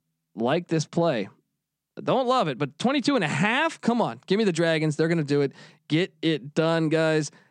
like this play, don't love it, but 22 and a half. Come on, give me the Dragons. They're going to do it. Get it done, guys.